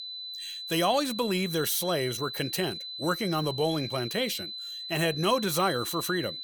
They always believed their slaves were content working on the Bowling plantation and had no desire for freedom.